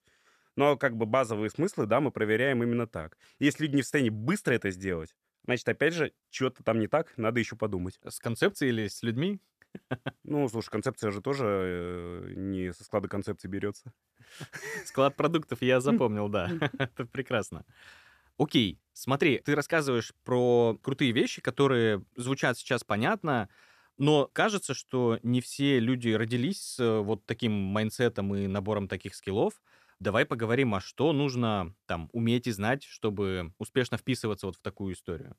Но как бы базовые смыслы, да, мы проверяем именно так. Если люди не в состоянии быстро это сделать, Значит, опять же, что-то там не так, надо еще подумать. С концепцией или с людьми? Ну, слушай, концепция же тоже э, не со склада концепций берется. Склад продуктов я запомнил, да. Это прекрасно. Окей, смотри, ты рассказываешь про крутые вещи, которые звучат сейчас понятно, но кажется, что не все люди родились с вот таким майнсетом и набором таких скиллов. Давай поговорим, а что нужно там уметь и знать, чтобы успешно вписываться вот в такую историю.